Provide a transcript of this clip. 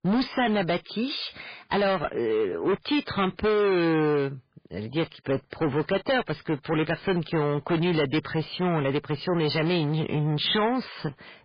Moussa Nabati. Alors, euh, au titre un peu, euh, je vais dire qu'il peut être provocateur parce que pour les personnes qui ont connu la dépression, la dépression n'est jamais une, une chance.